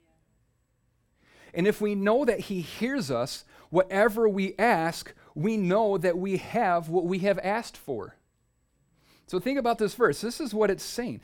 And if we know that He hears us, whatever we ask, we know that we have what we have asked for. So think about this verse. This is what it's saying,